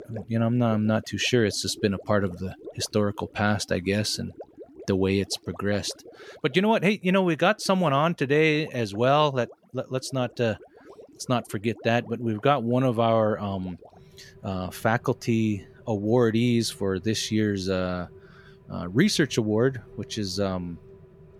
you know, I'm not, I'm not too sure. It's just been a part of the, Historical past, I guess, and the way it's progressed. But you know what? Hey, you know we got someone on today as well. That, let let's not uh, let's not forget that. But we've got one of our um, uh, faculty awardees for this year's uh, uh, research award, which is um,